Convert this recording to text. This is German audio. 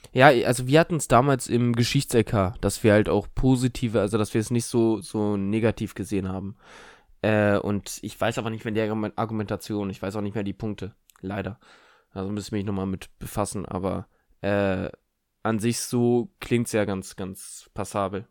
Ja, also wir hatten es damals im geschichtssecker dass wir halt auch positive, also dass wir es nicht so, so negativ gesehen haben. Äh, und ich weiß einfach nicht mehr, wenn die Argumentation, ich weiß auch nicht mehr die Punkte, leider. Also müssen ich mich nochmal mit befassen, aber äh, an sich so klingt es ja ganz, ganz passabel.